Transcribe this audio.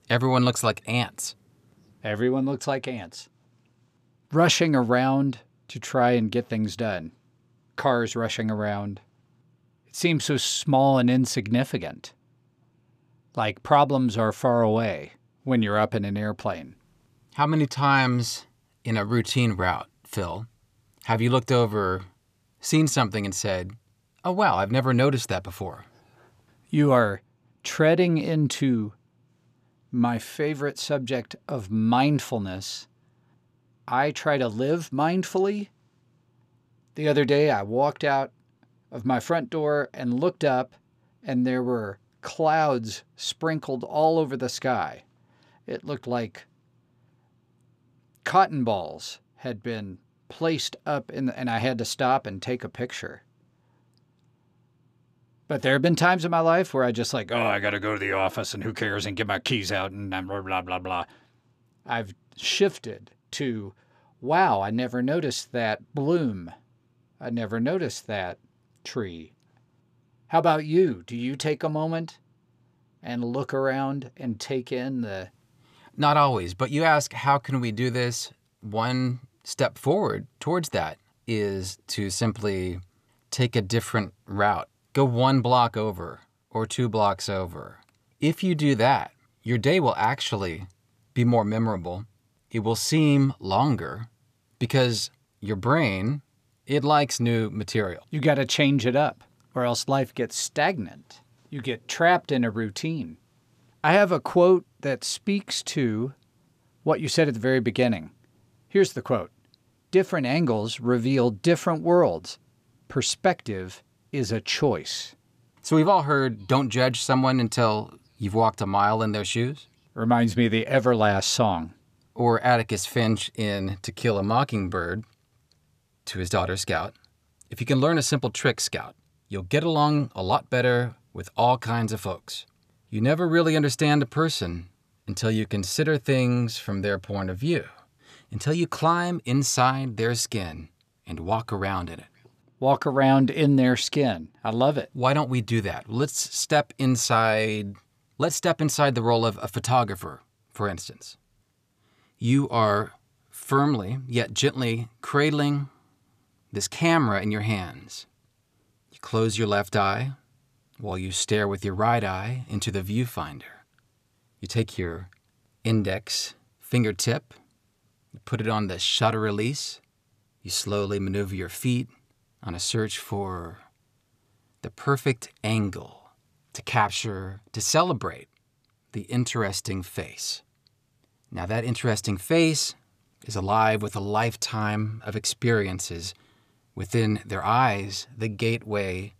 Everyone looks like ants. Everyone looks like ants. Rushing around to try and get things done. Cars rushing around. It seems so small and insignificant. Like problems are far away. When you're up in an airplane, how many times in a routine route, Phil, have you looked over, seen something, and said, Oh, wow, I've never noticed that before? You are treading into my favorite subject of mindfulness. I try to live mindfully. The other day, I walked out of my front door and looked up, and there were clouds sprinkled all over the sky. It looked like cotton balls had been placed up in, the, and I had to stop and take a picture. But there have been times in my life where I just like, oh, I gotta go to the office, and who cares, and get my keys out, and blah blah blah blah. I've shifted to, wow, I never noticed that bloom, I never noticed that tree. How about you? Do you take a moment and look around and take in the? Not always, but you ask how can we do this one step forward towards that is to simply take a different route. Go one block over or two blocks over. If you do that, your day will actually be more memorable. It will seem longer because your brain, it likes new material. You got to change it up or else life gets stagnant. You get trapped in a routine. I have a quote that speaks to what you said at the very beginning. Here's the quote Different angles reveal different worlds. Perspective is a choice. So, we've all heard Don't judge someone until you've walked a mile in their shoes. Reminds me of the Everlast Song. Or Atticus Finch in To Kill a Mockingbird to his daughter, Scout. If you can learn a simple trick, Scout, you'll get along a lot better with all kinds of folks. You never really understand a person until you consider things from their point of view, until you climb inside their skin and walk around in it. Walk around in their skin. I love it. Why don't we do that? Let's step inside Let's step inside the role of a photographer, for instance. You are firmly, yet gently cradling this camera in your hands. You close your left eye. While you stare with your right eye into the viewfinder, you take your index fingertip, you put it on the shutter release, you slowly maneuver your feet on a search for the perfect angle to capture, to celebrate the interesting face. Now, that interesting face is alive with a lifetime of experiences within their eyes, the gateway,